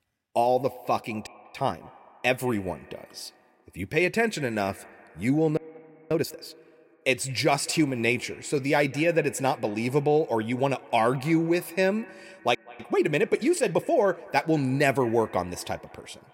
All the fucking time. Everyone does. If you pay attention enough, you will notice this. It's just human nature. So the idea that it's not believable or you want to argue with him, like, wait a minute, but you said before that will never work on this type of person.